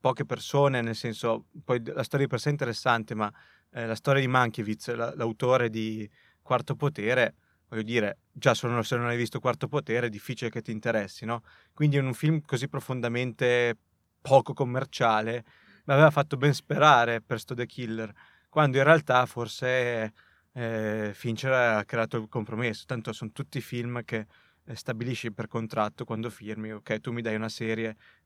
poche persone nel senso poi la storia di per sé è interessante ma eh, la storia di Mankiewicz l'autore di Quarto Potere Voglio dire, già sono, se non hai visto Quarto Potere è difficile che ti interessi, no? Quindi in un film così profondamente poco commerciale mi aveva fatto ben sperare per Sto The Killer, quando in realtà forse eh, Fincher ha creato il compromesso, tanto sono tutti film che stabilisci per contratto quando firmi, ok? Tu mi dai una serie